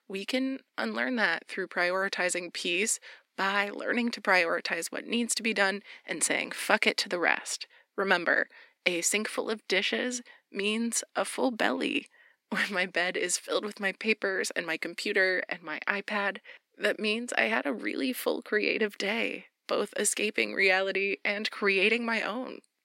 we can unlearn that through prioritizing peace by learning to prioritize what needs to be done and saying, fuck it to the rest. Remember, a sink full of dishes means a full belly. When my bed is filled with my papers and my computer and my iPad, that means I had a really full creative day, both escaping reality and creating my own.